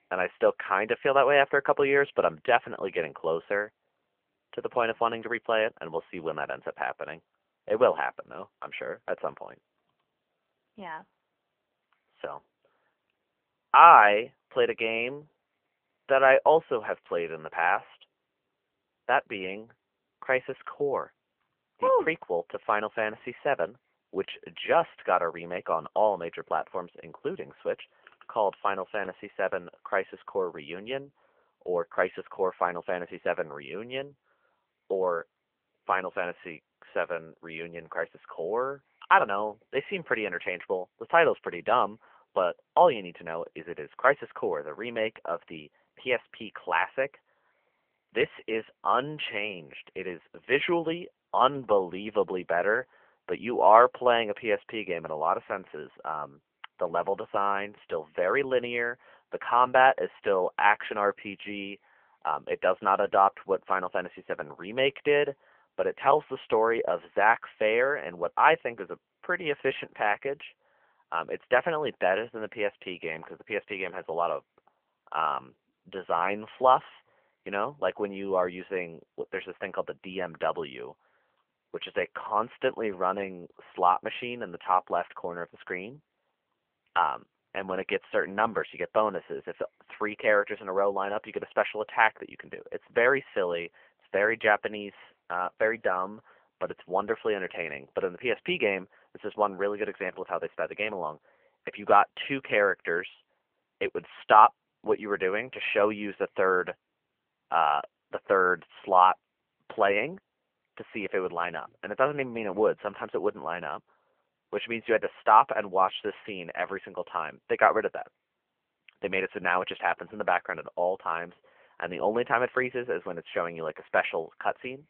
and I still kind of feel that way after a couple years. But I'm definitely getting closer to the point of wanting to replay it, and we'll see when that ends up happening. It will happen though, I'm sure, at some point. Yeah. So, I played a game that I also have played in the past. That being Crisis Core, the Woo. prequel to Final Fantasy 7, which just got a remake on all major platforms including Switch, called Final Fantasy 7 Crisis Core Reunion or Crisis Core Final Fantasy 7 Reunion or Final Fantasy 7 Reunion Crisis Core. I don't know. They seem pretty interchangeable. The title's pretty dumb, but all you need to know is it is Crisis Core the remake of the p.s.p. classic this is unchanged it is visually unbelievably better but you are playing a psp game in a lot of senses um, the level design still very linear the combat is still action rpg um, it does not adopt what final fantasy vii remake did but it tells the story of zack fair and what i think is a pretty efficient package um, it's definitely better than the psp game because the psp game has a lot of um, Design fluff, you know, like when you are using. There's this thing called the DMW, which is a constantly running slot machine in the top left corner of the screen. Um, and when it gets certain numbers, you get bonuses. If three characters in a row line up, you get a special attack that you can do. It's very silly. It's very Japanese. Uh, very dumb, but it's wonderfully entertaining. But in the PSP game, this is one really good example of how they sped the game along. If you got two characters, it would stop what you were doing to show you the third uh the third slot playing to see if it would line up. And it doesn't even mean it would. Sometimes it wouldn't line up. Which means you had to stop and watch this scene every single time. They got rid of that. They made it so now it just happens in the background at all times. And the only time it freezes is when it's showing you like a special cutscene,